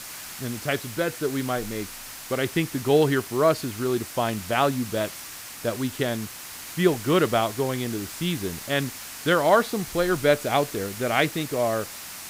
and the types of bets that we might make, but I think the goal here for us is really to find value bets that we can feel good about going into the season and there are some player bets out there that I think are